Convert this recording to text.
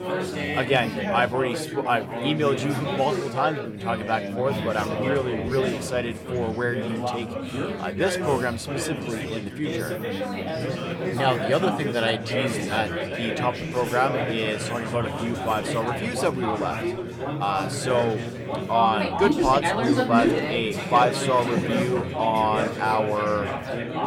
again i've already spo- i've emailed you multiple times we've been talking back and forth but i'm really really excited for where you take uh, this program specifically in the future now the other thing that i teased at the top of the program is talking about a few five-star reviews that we were left uh, so on good pods we were left a five-star review on our